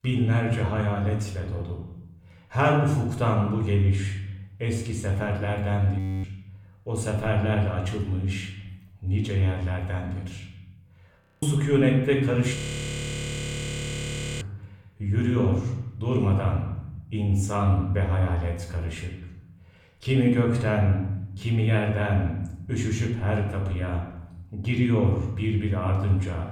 binlerce hayaletle dolu. Her ufuktan bu geliş eski seferlerdendir, o seferlerle açılmış nice yerlerdendir. sükûnette karıştıkça yürüyor durmadan insan ve hayalet karışık. Kimi gökten, kimi yerden, üşüşüp her kapıya, giriyor bir bir ardınca